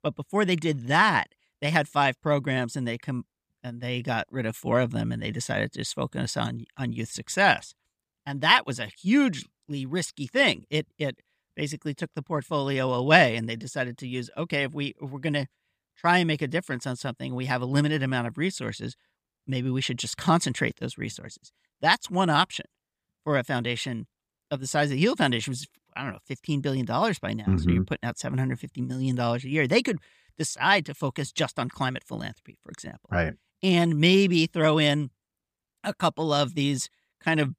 But before they did that, they had five programs and they com- and they got rid of four of them and they decided to just focus on on youth success. and that was a hugely risky thing. it It basically took the portfolio away and they decided to use, okay, if, we, if we're going to try and make a difference on something, we have a limited amount of resources, maybe we should just concentrate those resources that's one option for a foundation of the size of the Heal foundation which is i don't know $15 billion by now mm-hmm. so you're putting out $750 million a year they could decide to focus just on climate philanthropy for example right. and maybe throw in a couple of these kind of